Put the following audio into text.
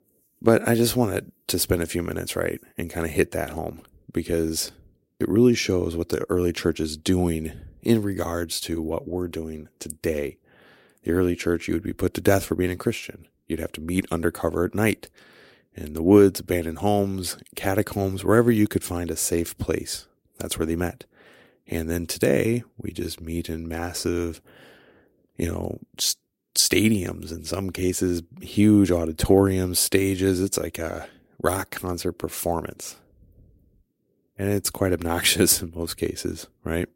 But I just wanted to spend a few minutes, right, and kind of hit that home because it really shows what the early church is doing in regards to what we're doing today. The early church—you'd be put to death for being a Christian. You'd have to meet undercover at night in the woods, abandoned homes, catacombs, wherever you could find a safe place. That's where they met. And then today we just meet in massive, you know. St- Stadiums, in some cases, huge auditoriums, stages. It's like a rock concert performance. And it's quite obnoxious in most cases, right?